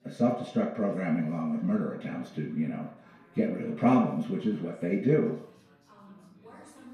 a self-destruct programming along with murder attempts to you know, get rid of the problems, which is what they do.